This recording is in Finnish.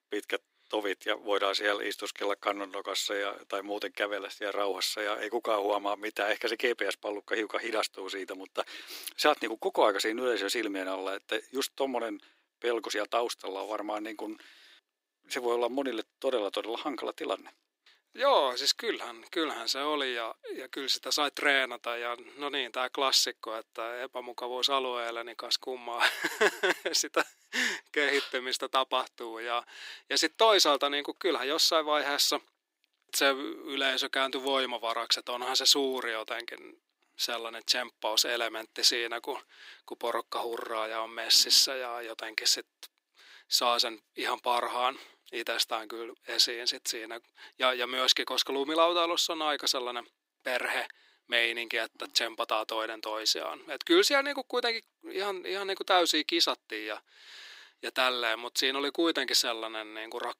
pitkät tovit ja voidaan siellä istuskella kannonnokassa ja, tai muuten kävellä siellä rauhassa ja ei kukaan huomaa mitään. Ehkä se GPS-pallukka hiukan hidastuu siitä, mutta sä oot niin kuin koko aika siinä yleisön silmien alla, että just tuommoinen pelko siellä taustalla on varmaan niin kuin, se voi olla monille todella todella hankala tilanne. Joo, siis kyllähän, kyllähän se oli ja, ja, kyllä sitä sai treenata ja no niin, tämä klassikko, että epämukavuusalueella niin kas kummaa sitä kehittymistä tapahtuu. Ja, ja sitten toisaalta niin kuin kyllähän jossain vaiheessa se yleisö kääntyi voimavaraksi, että onhan se suuri jotenkin sellainen tsemppauselementti siinä, kun, kun porukka hurraa ja on messissä ja jotenkin sitten saa sen ihan parhaan, itsestään kyllä esiin siinä. Ja, ja myöskin, koska lumilautailussa on aika sellainen perhe, Meininki, että tsempataan toinen toisiaan. Et kyllä siellä niinku kuitenkin ihan, ihan niinku täysiä kisattiin ja, ja tälleen, mutta siinä oli kuitenkin sellainen niinku